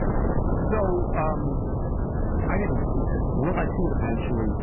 so um. I didn't see it. Will I see it eventually?